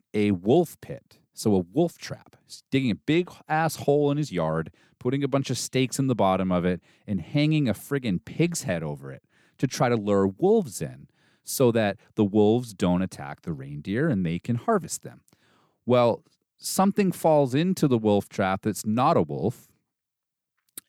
a wolf pit. So a wolf trap. He's digging a big ass hole in his yard, putting a bunch of stakes in the bottom of it, and hanging a friggin' pig's head over it to try to lure wolves in. So that the wolves don't attack the reindeer and they can harvest them. Well, something falls into the wolf trap that's not a wolf,